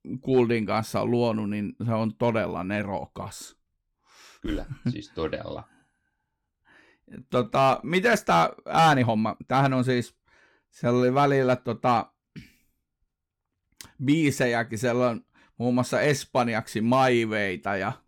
Kuldin kanssa on luonut, niin se on todella nerokas. Kyllä, siis todella. Tota, Mitäs tää äänihomma? tähän on siis, siellä oli välillä tota, biisejäkin. Siellä on muun muassa espanjaksi maiveita ja